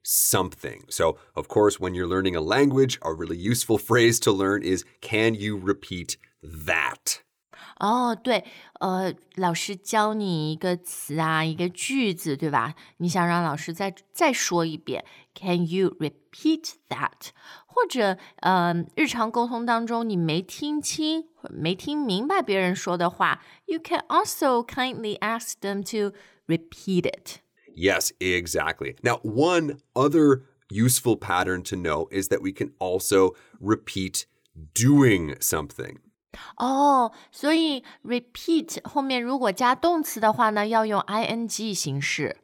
something. So of course, when you're learning a language, a really useful phrase to learn is "Can you repeat that?" 哦、oh,，对，呃，老师教你一个词啊，一个句子，对吧？你想让老师再再说一遍？Can you repeat that? 或者, um, you can also kindly ask them to repeat it. Yes, exactly. Now, one other useful pattern to know is that we can also repeat doing something. Oh, so repeat,